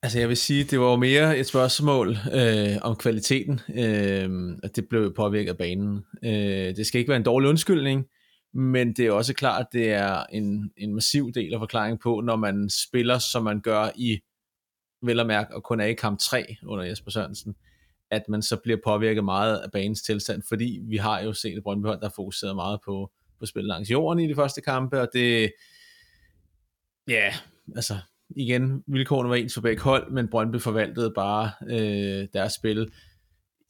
Altså Jeg vil sige, at det var mere et spørgsmål øh, om kvaliteten, at øh, det blev påvirket af banen. Øh, det skal ikke være en dårlig undskyldning, men det er også klart, at det er en, en massiv del af forklaringen på, når man spiller, som man gør i Vellermærk og, og kun er i Kamp 3 under Jesper Sørensen, at man så bliver påvirket meget af banens tilstand. Fordi vi har jo set et der har meget på, på spillet langs jorden i de første kampe, og det. Ja, altså igen, vilkårene var ens for begge hold, men Brøndby forvaltede bare øh, deres spil